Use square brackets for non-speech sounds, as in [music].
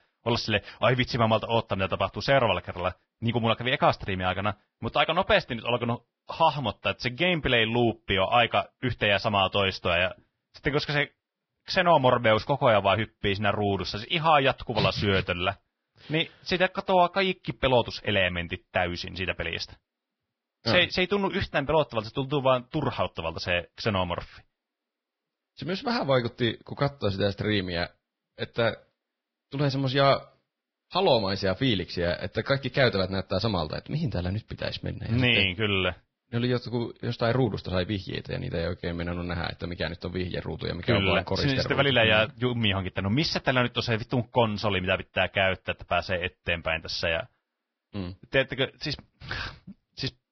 olla sille, ai malta odottaa, mitä tapahtuu seuraavalla kerralla, niin kuin mulla kävi eka striimi aikana, mutta aika nopeasti nyt alkanut hahmottaa, että se gameplay loopi on aika yhtä ja samaa toistoa, ja sitten koska se xenomorbeus koko ajan vaan hyppii siinä ruudussa, siis ihan jatkuvalla syötöllä, [coughs] niin siitä katoaa kaikki pelotuselementit täysin siitä pelistä. Se, no. se ei tunnu yhtään pelottavalta, se tuntuu vaan turhauttavalta se xenomorfi. Se myös vähän vaikutti, kun katsoi sitä striimiä, että tulee semmoisia halomaisia fiiliksiä, että kaikki käytävät näyttää samalta, että mihin tällä nyt pitäisi mennä. Ja niin, kyllä. Ne oli jostain, jostain ruudusta sai vihjeitä ja niitä ei oikein mennyt nähdä, että mikä nyt on vihje ruutu ja mikä kyllä. on vaan Kyllä, sitten, sitten välillä mennä. ja jummi että no missä tällä nyt on se vitun konsoli, mitä pitää käyttää, että pääsee eteenpäin tässä. Ja... Mm. Teettekö, siis,